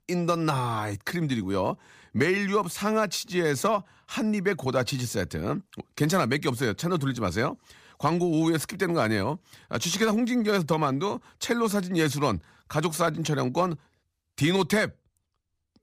나이트 크림 들이고요 메일유업 상하치즈에서한입의 고다치즈 세트. 괜찮아, 몇개 없어요. 채널 돌리지 마세요. 광고 오후에 스킵되는 거 아니에요. 주식회사 홍진경에서 더만두 첼로 사진 예술원 가족 사진 촬영권 디노탭